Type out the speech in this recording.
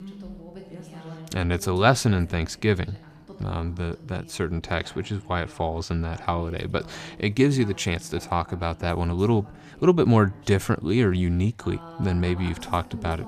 and it's a lesson in Thanksgiving, um, the, that certain text, which is why it falls in that holiday. But it gives you the chance to talk about that one a little, a little bit more differently or uniquely than maybe you've talked about it